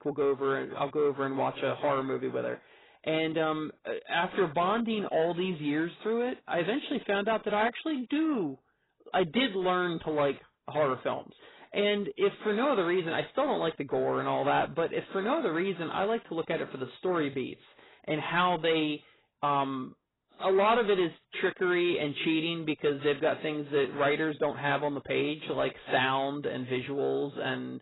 we'll go over and I'll go over and watch a horror movie with her. And um, after bonding all these years through it, I eventually found out that I actually do, I did learn to like horror films. And if for no other reason, I still don't like the gore and all that, but if for no other reason, I like to look at it for the story beats and how they um. A lot of it is trickery and cheating because they've got things that writers don't have on the page, like sound and visuals and